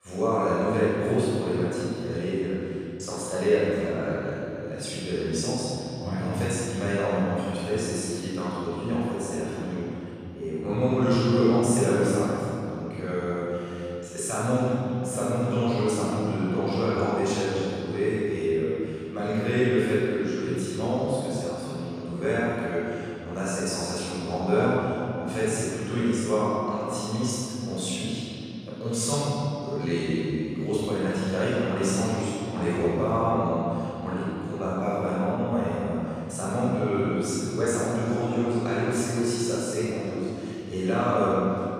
voir la nouvelle grosse problématique qui allait. Euh, s'installer avec la, la, la suite de la licence. Ouais. Et en fait, ce qui m'a énormément frustré, c'est ce qui est introduit, en fait, c'est la fin du jeu. Et au moment où le jeu commence, c'est là où il s'arrête. Donc, euh, ça manque d'enjeu, ça manque d'enjeu de, à grande échelle, j'ai trouvé. Et euh, malgré le fait que le jeu est immense, que c'est un semi-monde ouvert, que on a cette sensation de grandeur, en fait, c'est plutôt une histoire intimiste qu'on suit. On sent... Les, les, les grosses problématiques qui arrivent, mais on les sent juste. On les voit pas, on ne les combat pas vraiment. Et euh, ça manque de ouais ça manque de grandiose. À c'est aussi ça, c'est grandiose. Et là,